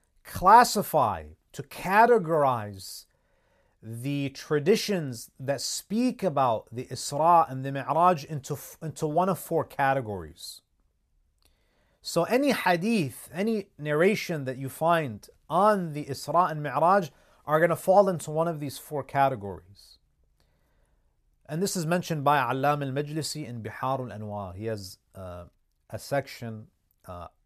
classify. To categorize the traditions that speak about the Isra and the Mi'raj into, into one of four categories. So, any hadith, any narration that you find on the Isra and Mi'raj are going to fall into one of these four categories. And this is mentioned by Alam al Majlisi in Bihar al Anwar. He has uh, a section